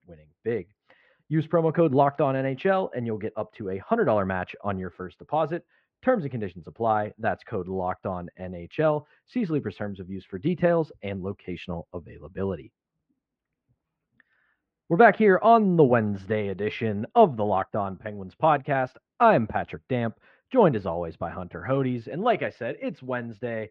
winning big. Use promo code LOCKEDONNHL and you'll get up to a $100 match on your first deposit terms and conditions apply that's code locked on nhl see sleeper's terms of use for details and locational availability we're back here on the wednesday edition of the locked on penguins podcast i'm patrick damp joined as always by hunter hodes and like i said it's wednesday